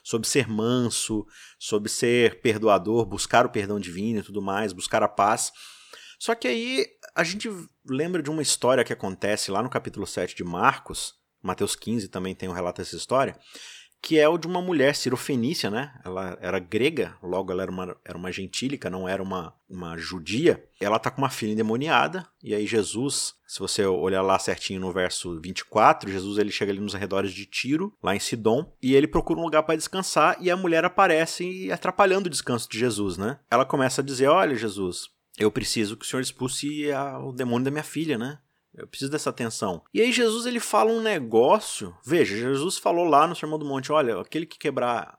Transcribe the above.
sobre ser manso, sobre ser perdoador, buscar o perdão divino e tudo mais, buscar a paz. Só que aí a gente lembra de uma história que acontece lá no capítulo 7 de Marcos, Mateus 15 também tem o um relato dessa história. Que é o de uma mulher sirofenícia, né? Ela era grega, logo ela era uma, era uma gentílica, não era uma, uma judia. Ela tá com uma filha endemoniada. E aí, Jesus, se você olhar lá certinho no verso 24, Jesus ele chega ali nos arredores de Tiro, lá em Sidon, e ele procura um lugar para descansar, e a mulher aparece atrapalhando o descanso de Jesus, né? Ela começa a dizer: Olha, Jesus, eu preciso que o senhor expulse o demônio da minha filha, né? Eu preciso dessa atenção. E aí, Jesus ele fala um negócio. Veja, Jesus falou lá no Sermão do Monte: olha, aquele que quebrar